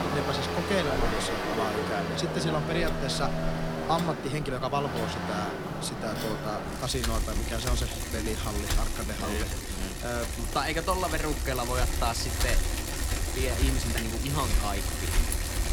että ne pääsis kokeilemaan, jos sä oot alaikäinen. Sitten sillä on periaatteessa ammattihenkilö, joka valvoo sitä, sitä tuota kasinoa tai mikä se on se pelihalli, arkadehalli. Öö, tai eikä tuolla verukkeella voi ottaa sitten Vie ihmisiltä niin kuin ihan kaikki.